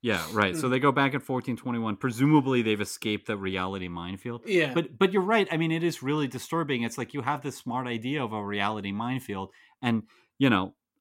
yeah right mm. so they go back in 1421 presumably they've escaped the reality minefield yeah but but you're right i mean it is really disturbing it's like you have this smart idea of a reality minefield and you know